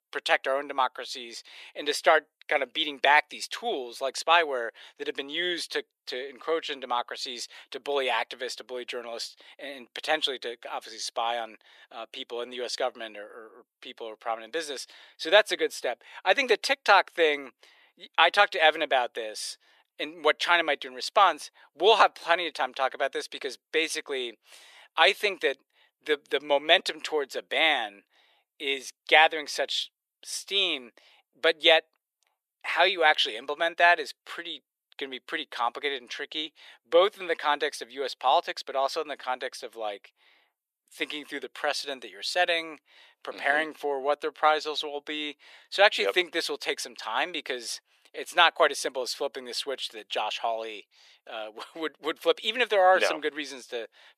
protect our own democracies and to start kind of beating back these tools like spyware that have been used to to encroach in democracies, to bully activists, to bully journalists, and potentially to obviously spy on uh, people in the U.S. government or, or, or people who are prominent in business. So that's a good step, I think. The TikTok thing, I talked to Evan about this and what China might do in response. We'll have plenty of time to talk about this because basically. I think that the the momentum towards a ban is gathering such steam, but yet how you actually implement that is pretty going to be pretty complicated and tricky, both in the context of u s politics but also in the context of like thinking through the precedent that you're setting, preparing mm-hmm. for what the reprisals will be. So I actually yep. think this will take some time because it's not quite as simple as flipping the switch that Josh Hawley. Uh, would would flip even if there are no. some good reasons